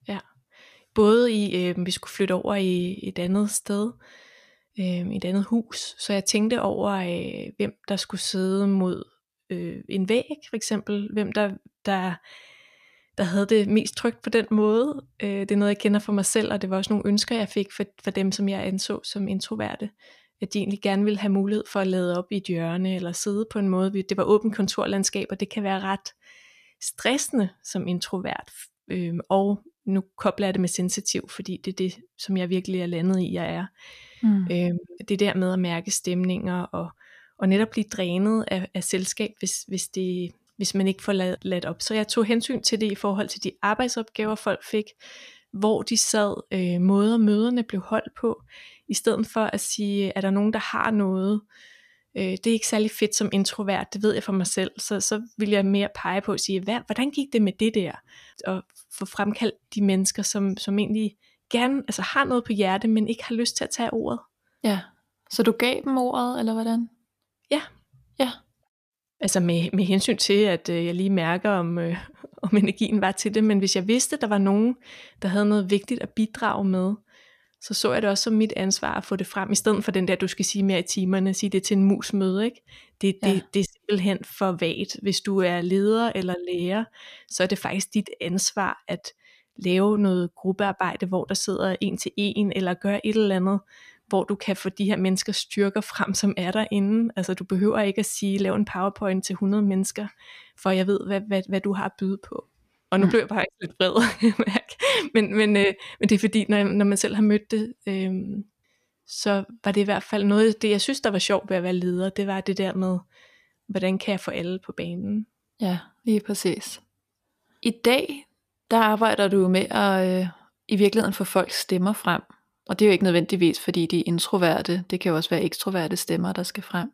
ja. Både i øh, vi skulle flytte over I et andet sted i et andet hus, så jeg tænkte over, hvem der skulle sidde mod en væg for eksempel, hvem der, der der havde det mest trygt på den måde, det er noget jeg kender for mig selv, og det var også nogle ønsker jeg fik for, for dem, som jeg anså som introverte, at de egentlig gerne ville have mulighed for at lade op i et hjørne, eller sidde på en måde, det var åbent kontorlandskab, og det kan være ret stressende som introvert øh, og introvert, nu kobler jeg det med sensitiv, fordi det er det, som jeg virkelig er landet i, at jeg er. Mm. Øhm, det der med at mærke stemninger og, og netop blive drænet af, af selskab, hvis hvis, det, hvis man ikke får lad, ladt op. Så jeg tog hensyn til det i forhold til de arbejdsopgaver, folk fik, hvor de sad, øh, måder møderne blev holdt på, i stedet for at sige, er der nogen, der har noget? Det er ikke særlig fedt som introvert, det ved jeg for mig selv, så, så vil jeg mere pege på at sige, hvad, hvordan gik det med det der? At få fremkaldt de mennesker, som, som egentlig gerne altså har noget på hjerte, men ikke har lyst til at tage ordet. Ja. Så du gav dem ordet, eller hvordan? Ja. ja. Altså, med, med hensyn til, at jeg lige mærker, om, øh, om energien var til det, men hvis jeg vidste, at der var nogen, der havde noget vigtigt at bidrage med så så er det også som mit ansvar at få det frem, i stedet for den der, du skal sige mere i timerne, sige det til en musmød ikke? Det, det, ja. det er simpelthen vagt. Hvis du er leder eller lærer, så er det faktisk dit ansvar at lave noget gruppearbejde, hvor der sidder en til en, eller gør et eller andet, hvor du kan få de her menneskers styrker frem, som er derinde. Altså du behøver ikke at sige, lav en powerpoint til 100 mennesker, for jeg ved, hvad, hvad, hvad du har at byde på. Og nu mm. bliver jeg bare lidt red. Men, men, øh, men det er fordi, når man selv har mødt det, øh, så var det i hvert fald noget af det, jeg synes, der var sjovt ved at være leder. Det var det der med, hvordan kan jeg få alle på banen? Ja, lige præcis. I dag, der arbejder du med at øh, i virkeligheden få folk stemmer frem. Og det er jo ikke nødvendigvis, fordi de er introverte, det kan jo også være ekstroverte stemmer, der skal frem.